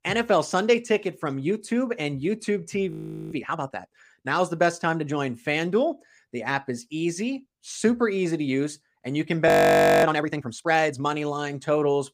NFL Sunday ticket from YouTube and YouTube TV. How about that? Now's the best time to join FanDuel. The app is easy, super easy to use, and you can bet on everything from spreads, money line totals,